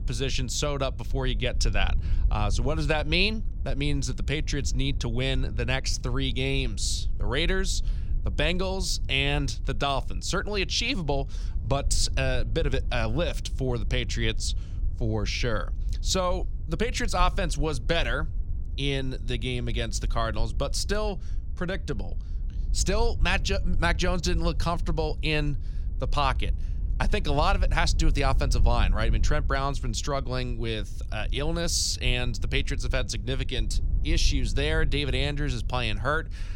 position sewed up before you get to that. Uh, so what does that mean? That means that the Patriots need to win the next three games. The Raiders the Bengals and the Dolphins. Certainly achievable, but a bit of a lift for the Patriots for sure. So, the Patriots offense was better in the game against the Cardinals, but still predictable. Still Mac Matt jo- Matt Jones didn't look comfortable in the pocket. I think a lot of it has to do with the offensive line, right? I mean Trent Brown's been struggling with uh, illness and the Patriots have had significant Issues there. David Andrews is playing hurt.